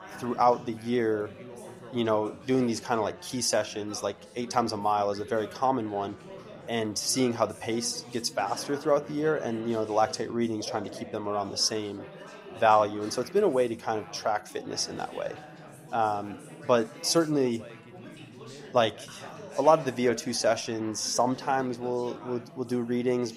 Throughout the year, you know, doing these kind of like key sessions, like eight times a mile is a very common one, and seeing how the pace gets faster throughout the year. And, you know, the lactate readings trying to keep them around the same value. And so it's been a way to kind of track fitness in that way. Um, but certainly, like a lot of the VO2 sessions, sometimes we'll will, will do readings,